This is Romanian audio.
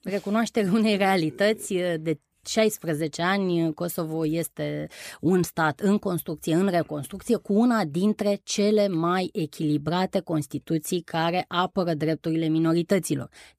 Recunoașterii unei realități de 16 ani Kosovo este un stat în construcție, în reconstrucție cu una dintre cele mai echilibrate constituții care apără drepturile minorităților,